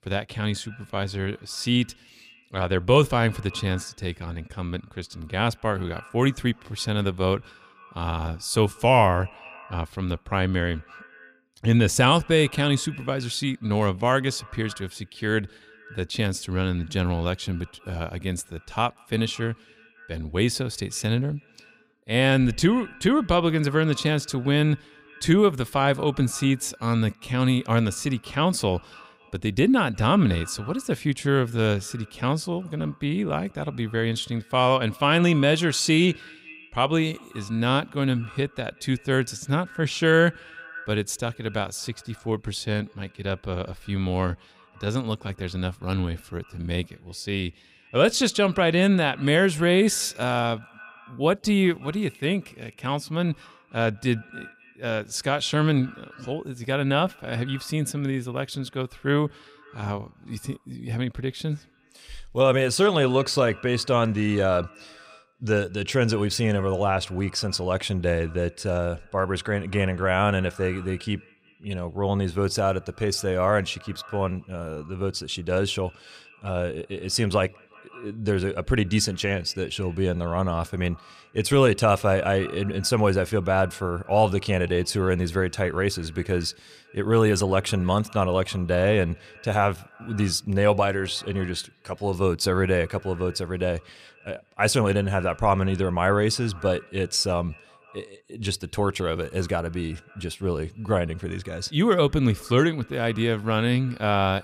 for that County Supervisor seat. Uh, they're both vying for the chance to take on incumbent Kristen Gaspar, who got forty-three percent of the vote. Uh, so far uh, from the primary. In the South Bay County Supervisor seat, Nora Vargas appears to have secured the chance to run in the general election but, uh, against the top finisher, Ben Hueso, state senator. And the two two Republicans have earned the chance to win two of the five open seats on the, county, or on the city council, but they did not dominate. So what is the future of the city council going to be like? That'll be very interesting to follow. And finally, Measure C, probably is not going to hit that two-thirds it's not for sure but it's stuck at about 64 percent might get up a, a few more it doesn't look like there's enough runway for it to make it we'll see well, let's just jump right in that mayor's race uh, what do you what do you think uh, councilman uh, did uh, Scott Sherman hold has he got enough uh, have you seen some of these elections go through uh, you think you have any predictions well I mean it certainly looks like based on the uh, the, the trends that we've seen over the last week since election day that uh, Barbara's gaining ground and if they, they keep, you know, rolling these votes out at the pace they are and she keeps pulling uh, the votes that she does, she'll, uh, it, it seems like there's a pretty decent chance that she'll be in the runoff i mean it's really tough i, I in, in some ways i feel bad for all of the candidates who are in these very tight races because it really is election month not election day and to have these nail biters and you're just a couple of votes every day a couple of votes every day i, I certainly didn't have that problem in either of my races but it's um Just the torture of it has got to be just really grinding for these guys. You were openly flirting with the idea of running,